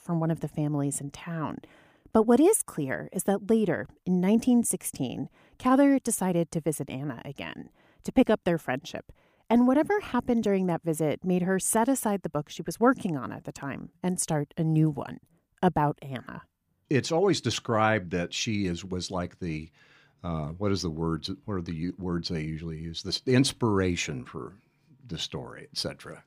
from one of the families in town but what is clear is that later in 1916 cather decided to visit anna again to pick up their friendship and whatever happened during that visit made her set aside the book she was working on at the time and start a new one about anna. it's always described that she is was like the uh, what is the words what are the u- words they usually use the inspiration for the story etc